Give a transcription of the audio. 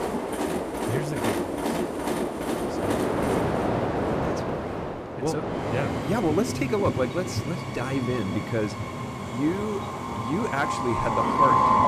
but here's the good news so does god i mean that's great well, so, yeah yeah well let's take a look like let's, let's dive in because you you actually had the heart